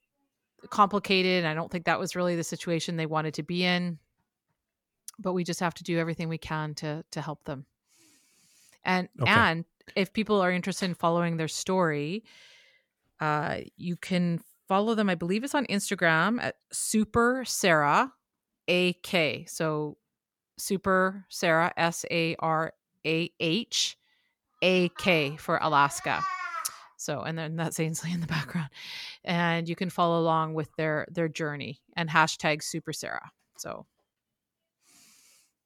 complicated i don't think that was really the situation they wanted to be in but we just have to do everything we can to to help them and okay. and if people are interested in following their story uh you can follow them i believe it's on instagram at super sarah a.k so Super Sarah S A R A H, A K for Alaska. So, and then that's Ainsley in the background, and you can follow along with their their journey and hashtag Super Sarah. So,